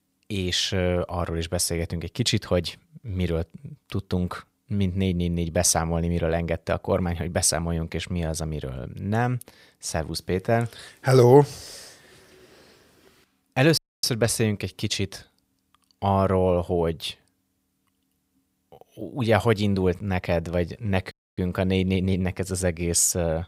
és arról is beszélgetünk egy kicsit, hogy miről tudtunk mint négy-négy beszámolni, miről engedte a kormány, hogy beszámoljunk, és mi az, amiről nem. Szervusz, Péter. Hello. Először beszéljünk egy kicsit arról, hogy ugye, hogy indult neked, vagy nekünk a 444-nek ez az egész uh,